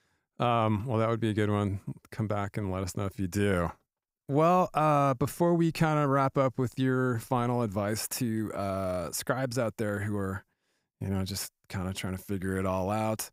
um, well that would be a good one come back and let us know if you do well, uh, before we kind of wrap up with your final advice to uh, scribes out there who are, you know, just kind of trying to figure it all out,